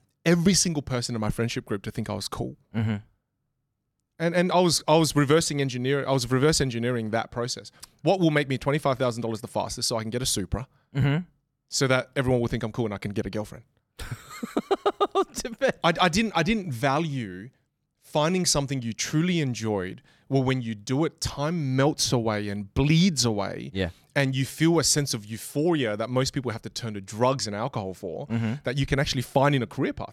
every single person in my friendship group to think I was cool mm-hmm. and and I was, I was reversing engineering I was reverse engineering that process. What will make me twenty five thousand dollars the fastest so I can get a supra mm-hmm. so that everyone will think I'm cool and I can get a girlfriend I, I didn't. I didn't value finding something you truly enjoyed. well when you do it, time melts away and bleeds away, yeah. and you feel a sense of euphoria that most people have to turn to drugs and alcohol for. Mm-hmm. That you can actually find in a career